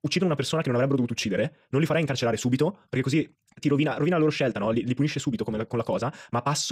uccidono una persona che non avrebbero dovuto uccidere, non li farei incarcerare subito perché così ti rovina, rovina la loro scelta, no? li, li punisce subito come la, con la cosa, ma